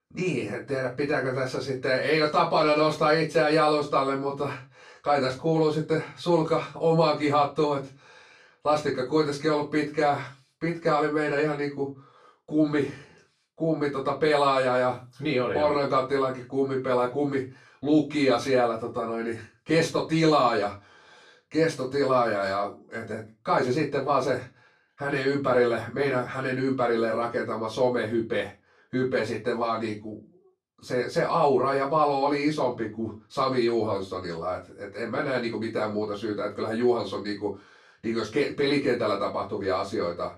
Niin, en tiedä pitääkö tässä sitten, ei ole tapana nostaa itseään jalustalle, mutta kai tästä kuuluu sitten sulka omaankin hattuun, että lastikka kuitenkin ollut pitkää pitkään oli meidän ihan niin kuin kummi, kummi tota pelaaja ja niin Ornan kummi pelaaja, kummi lukija siellä, tota niin kestotilaaja, kestotilaaja ja et, et kai se sitten vaan se hänen ympärille, meidän hänen ympärilleen rakentama somehype, hype sitten vaan niinku se, se, aura ja valo oli isompi kuin Sami Juhanssonilla. Et, et en mä näe niinku mitään muuta syytä, että kyllähän Juhanson niinku, niinku jos ke- pelikentällä tapahtuvia asioita